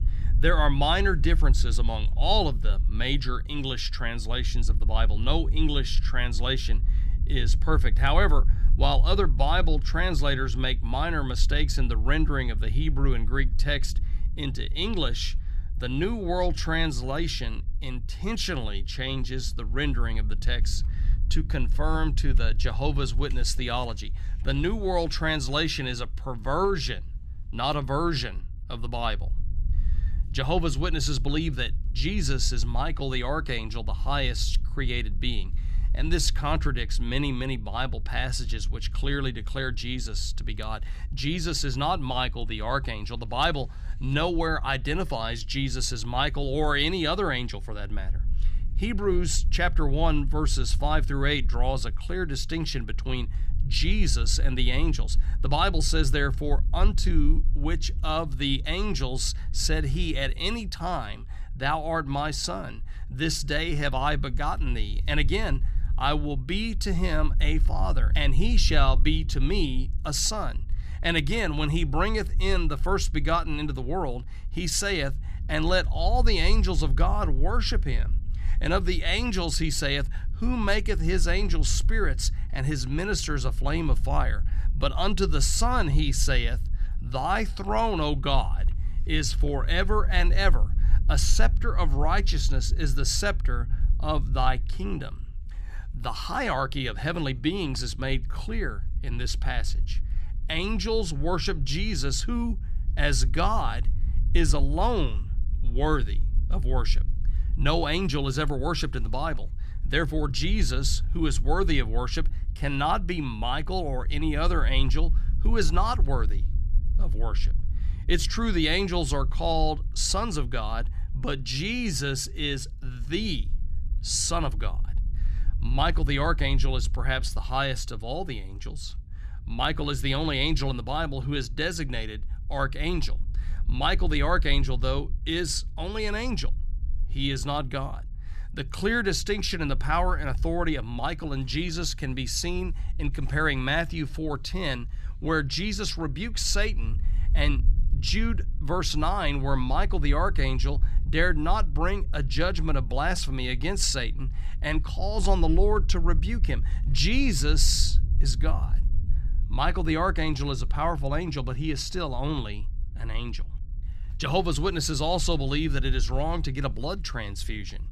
There are minor differences among all of the major English translations of the Bible. No English translation is perfect. However, while other Bible translators make minor mistakes in the rendering of the Hebrew and Greek text into English, the New World Translation intentionally changes the rendering of the text. To confirm to the Jehovah's Witness theology, the New World Translation is a perversion, not a version, of the Bible. Jehovah's Witnesses believe that Jesus is Michael the Archangel, the highest created being. And this contradicts many, many Bible passages which clearly declare Jesus to be God. Jesus is not Michael the Archangel. The Bible nowhere identifies Jesus as Michael or any other angel for that matter. Hebrews chapter 1 verses 5 through 8 draws a clear distinction between Jesus and the angels. The Bible says therefore unto which of the angels said he at any time thou art my son this day have I begotten thee and again I will be to him a father and he shall be to me a son. And again when he bringeth in the first begotten into the world he saith and let all the angels of God worship him. And of the angels he saith, Who maketh his angels spirits and his ministers a flame of fire? But unto the Son he saith, Thy throne, O God, is forever and ever. A scepter of righteousness is the scepter of thy kingdom. The hierarchy of heavenly beings is made clear in this passage. Angels worship Jesus, who, as God, is alone worthy of worship. No angel is ever worshiped in the Bible. Therefore, Jesus, who is worthy of worship, cannot be Michael or any other angel who is not worthy of worship. It's true the angels are called sons of God, but Jesus is the Son of God. Michael the Archangel is perhaps the highest of all the angels. Michael is the only angel in the Bible who is designated Archangel. Michael the Archangel, though, is only an angel he is not god the clear distinction in the power and authority of michael and jesus can be seen in comparing matthew 4:10 where jesus rebukes satan and jude verse 9 where michael the archangel dared not bring a judgment of blasphemy against satan and calls on the lord to rebuke him jesus is god michael the archangel is a powerful angel but he is still only an angel Jehovah's Witnesses also believe that it is wrong to get a blood transfusion.